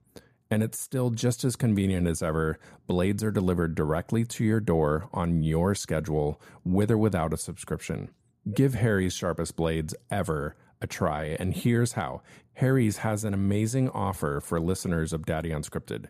And it's still just as convenient as ever. Blades are delivered directly to your door on your schedule, with or without a subscription. Give Harry's sharpest blades ever a try, and here's how Harry's has an amazing offer for listeners of Daddy Unscripted.